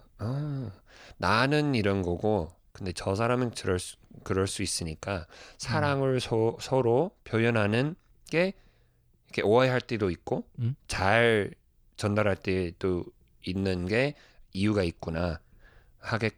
어, 아, 나는 이런 거고. 근데 저 사람은 그럴 수, 그럴 수 있으니까 사랑을 음. 서, 서로 표현하는 게 이렇게 오해할 때도 있고 음? 잘 전달할 때도 있는 게 이유가 있구나